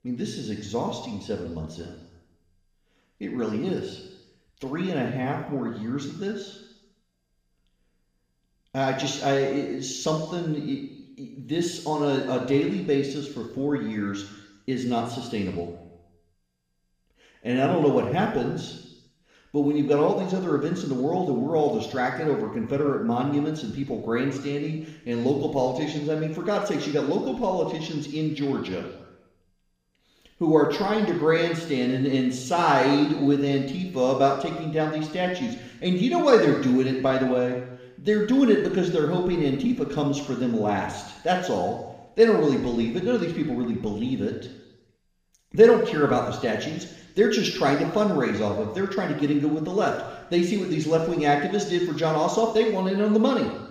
I mean, this is exhausting. Seven months in, it really is. Three and a half more years of this, I just, I is something. This on a, a daily basis for four years is not sustainable. And I don't know what happens, but when you've got all these other events in the world and we're all distracted over Confederate monuments and people grandstanding and local politicians, I mean, for God's sakes, you've got local politicians in Georgia who are trying to grandstand and, and side with Antifa about taking down these statues. And do you know why they're doing it, by the way? They're doing it because they're hoping Antifa comes for them last. That's all. They don't really believe it, none of these people really believe it. They don't care about the statues. They're just trying to fundraise off of. They're trying to get in good with the left. They see what these left-wing activists did for John Ossoff. They want in on the money.